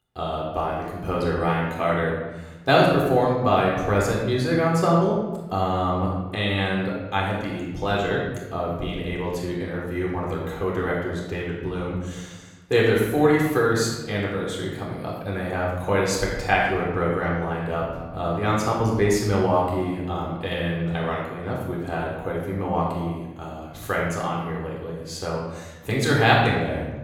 uh, by the composer Ryan Carter. That was performed by Present Music Ensemble, um, and I had the pleasure of being able to interview one of their co directors, David Bloom they have their 41st anniversary coming up and they have quite a spectacular program lined up uh, the ensemble is based in milwaukee um, and ironically enough we've had quite a few milwaukee uh, friends on here lately so things are happening there